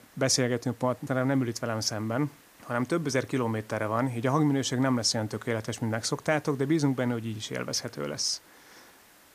beszélgetünk partnerem nem ült velem szemben, hanem több ezer kilométerre van, így a hangminőség nem lesz olyan tökéletes, mint megszoktátok, de bízunk benne, hogy így is élvezhető lesz.